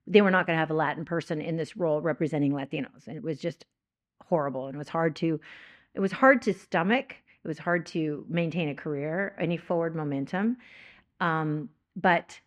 they were not going to have a Latin person in this role representing Latinos, and it was just horrible. And it was hard to it was hard to stomach. It was hard to maintain a career, any forward momentum. Um, but